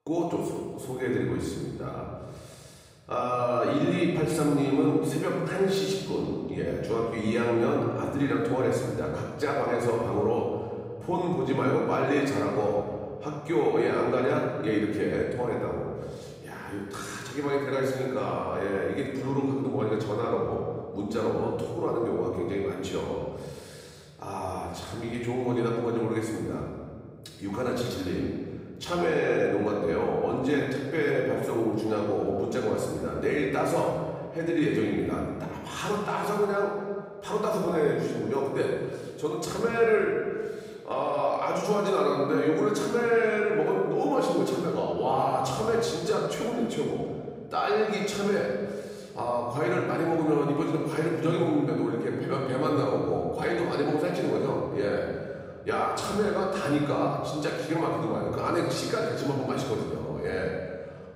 좀 소, 소개해드리고 있습니다. 아, 1283 님은 새벽 1시 10분. 예, 중학교 2학년 아들이랑 통화했습니다. 를 각자 방에서 방으로 폰 보지 말고 빨리 자라고 학교 에안 가냐? 예 이렇게 통화했다고. 를 야, 요다 자기 방에 들어가 있으니까. 예, 이게 부르르 가기도 뭐 하니까 전화로, 문자로, 톡으로 하는 경우가 굉장히 많죠. 아, 참 이게 좋은 건지나쁜 건지 모르겠습니다. 육하나 칠칠 님. 참외 농가인데요. 언제 택배 발송 주냐고 문자가 왔습니다. 내일 따서 해드릴 예정입니다. 따, 바로 따서 그냥, 바로 따서 보내주시는군요. 근데 저는 참외를, 어, 아주 좋아하진 않았는데, 요 근래 참외를 먹었는데, 너무 맛있는 거예요, 참외가. 와, 참외 진짜 최고입니다, 최고. 딸기, 참외, 아, 과일을 많이 먹으면, 이뻐진는 과일을 무지하게 먹는데도 이렇게 배만, 배만 나오고, 과일도 많이 먹으면 살찌는 거죠. 예. 야, 참외가 다니까 진짜 기가 막히더만요. 그 안에 그 씨까지 같이 먹으면 맛있거든요. 예.